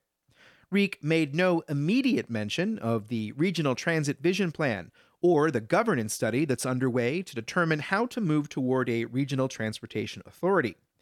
Reek made no immediate mention of the Regional Transit Vision Plan or the governance study that's underway to determine how to move toward a regional transportation authority.